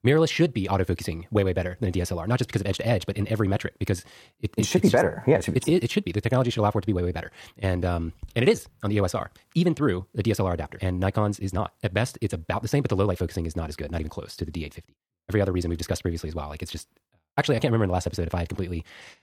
mirrorless should be autofocusing way way better than a DSLR, not just because of edge to edge, but in every metric because. It, it, it, should it's be just, yeah, it should be better. It, it, yeah. It should be. The technology should allow for it to be way, way better. And, um, and it is on the EOS R, even through the DSLR adapter. And Nikon's is not. At best, it's about the same, but the low light focusing is not as good, not even close to the D850. Every other reason we've discussed previously as well. Like it's just. Actually, I can't remember in the last episode if I had completely